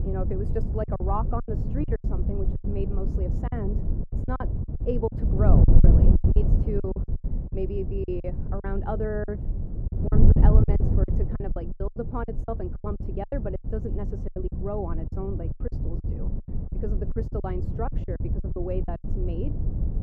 You know, if it was just like a rock on the street or something, which is made mostly of sand, it's not able to grow really. It needs to maybe be around other f- forms of elements for it to kind of like build upon itself and clump together, but it doesn't necessarily grow on its own like crystals do. Because of the crystalline structure, because of the way that it's made,